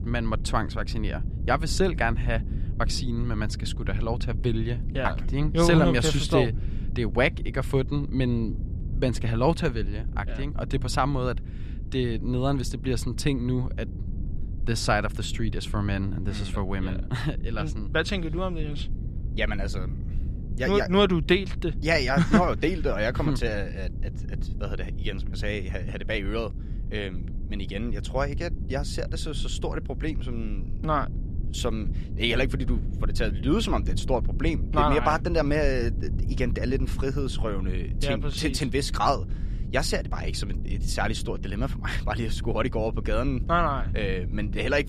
man må tvangsvaccinere. Jeg vil selv gerne have vaccinen, men man skal sgu da have lov til at vælge. Yeah. Selvom jo, okay, jeg, jeg synes, det, det er whack ikke at få den, men man skal have lov til at vælge. Ja. Og det er på samme måde, at det er nederen, hvis det bliver sådan en ting nu, at this side of the street is for men, and this mm. is for women. Yeah. Eller men, sådan. Hvad tænker du om det, Jens? Jamen altså... Jeg, nu, jeg, nu har du delt det. Ja, jeg, nu har jeg jo delt det, og jeg kommer hmm. til at, at hvad hedder det igen, som jeg sagde, have det bag i øret. Men igen, jeg tror ikke, at jeg ser det så, så stort et problem som, Nej som, Det er heller ikke, fordi du får det til at lyde som om Det er et stort problem nej. Det er mere bare den der med igen, Det er lidt en frihedsrøvende ja, ting til, til en vis grad Jeg ser det bare ikke som et, et særligt stort dilemma for mig Bare lige at skulle hurtigt gå over på gaden nej, nej. Men det er heller